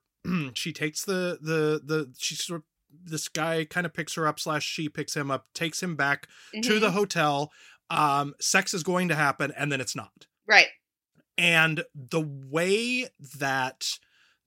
she takes the the the she sort of this guy kind of picks her up slash she picks him up, takes him back mm-hmm. to the hotel. Um, sex is going to happen, and then it's not. Right. And the way that